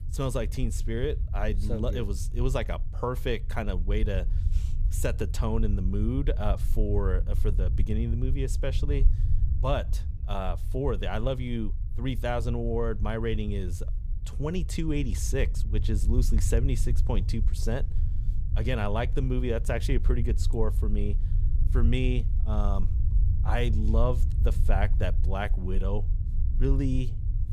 "Smells Like Teen Spirit." I so lo- It was. It was like a perfect kind of way to. Set the tone and the mood uh, for uh, for the beginning of the movie, especially. but uh, for the I love you three thousand award, my rating is twenty two eighty six, which is loosely seventy six point two percent. Again, I like the movie. That's actually a pretty good score for me. For me, um, I loved the fact that Black Widow really